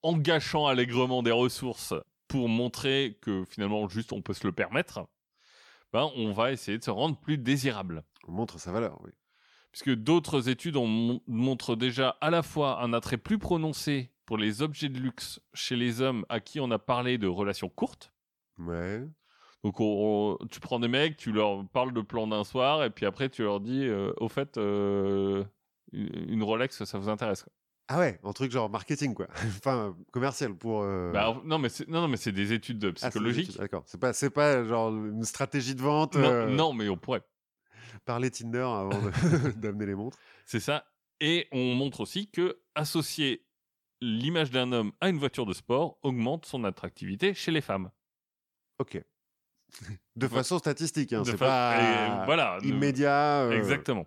en gâchant allègrement des ressources pour montrer que finalement juste on peut se le permettre, ben on va essayer de se rendre plus désirable. On Montre sa valeur, oui. Puisque d'autres études montrent déjà à la fois un attrait plus prononcé pour les objets de luxe chez les hommes à qui on a parlé de relations courtes. Ouais. Donc, on, on, tu prends des mecs, tu leur parles de plans d'un soir et puis après tu leur dis, euh, au fait, euh, une Rolex, ça vous intéresse. Quoi. Ah ouais, un truc genre marketing quoi, enfin commercial pour. Euh... Bah, non mais c'est... non non mais c'est des études psychologiques. Ah, c'est des études, d'accord, c'est pas c'est pas genre une stratégie de vente. Euh... Non, non mais on pourrait parler Tinder avant de... d'amener les montres. C'est ça. Et on montre aussi que associer l'image d'un homme à une voiture de sport augmente son attractivité chez les femmes. Ok. de façon ouais. statistique, hein, de c'est fa... pas Et voilà. immédiat. Nous... Euh...